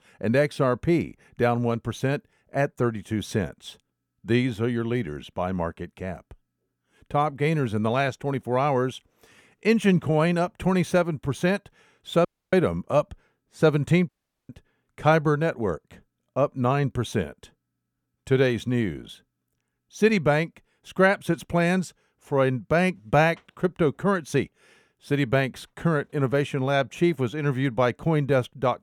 And XRP down 1% at 32 cents. These are your leaders by market cap. Top gainers in the last 24 hours. EngineCoin coin up 27%. Substratum up 17%. Kyber Network. Up 9%. Today's news Citibank scraps its plans for a bank backed cryptocurrency. Citibank's current Innovation Lab chief was interviewed by